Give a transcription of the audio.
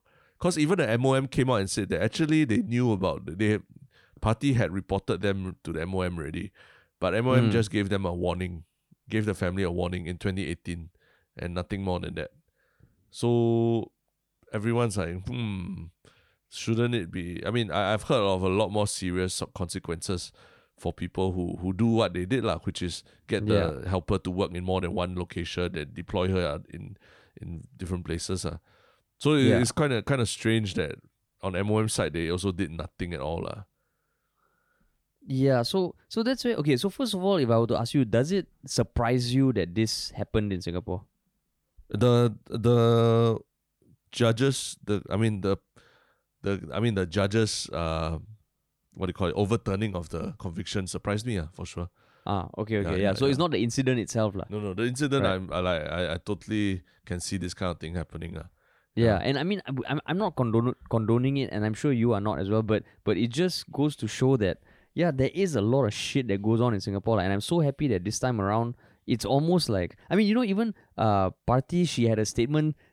Because even the MOM came out and said that actually they knew about the party had reported them to the MOM already. But MOM mm. just gave them a warning, gave the family a warning in 2018, and nothing more than that. So everyone's like, hmm, shouldn't it be? I mean, I, I've heard of a lot more serious consequences for people who, who do what they did, which is get the yeah. helper to work in more than one location, then deploy her in, in different places. Uh. So it's kind of kind of strange that on MOM's side they also did nothing at all, uh. Yeah. So so that's why. Right. Okay. So first of all, if I were to ask you, does it surprise you that this happened in Singapore? The the judges, the I mean the the I mean the judges. Uh, what do you call it? Overturning of the conviction surprised me. Uh, for sure. Ah. Okay. Okay. Uh, yeah. yeah. So uh, it's not the incident itself, No. No. The incident. Right? I, I, I I. totally can see this kind of thing happening. Uh yeah and i mean i'm not condoning it and i'm sure you are not as well but but it just goes to show that yeah there is a lot of shit that goes on in singapore and i'm so happy that this time around it's almost like i mean you know even uh party she had a statement